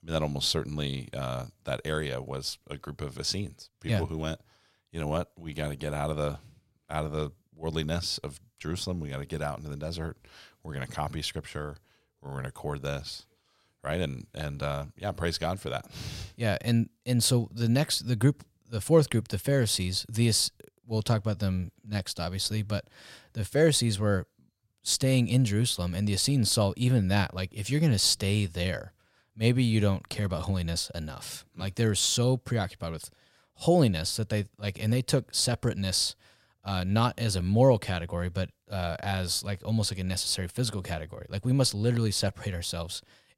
I mean, that almost certainly uh that area was a group of Essenes, people yeah. who went. You know what? We got to get out of the out of the worldliness of Jerusalem. We got to get out into the desert. We're going to copy scripture. We're going to record this, right? And and uh yeah, praise God for that. Yeah, and and so the next the group the fourth group the Pharisees the. As- We'll talk about them next, obviously, but the Pharisees were staying in Jerusalem, and the Essenes saw even that, like if you're gonna stay there, maybe you don't care about holiness enough. Like they were so preoccupied with holiness that they like and they took separateness uh, not as a moral category, but uh, as like almost like a necessary physical category. Like we must literally separate ourselves